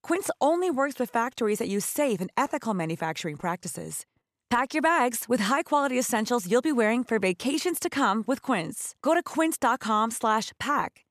Quince only works with factories that use safe and ethical manufacturing practices. Pack your bags with high-quality essentials you'll be wearing for vacations to come with Quince. Go to quince.com/pack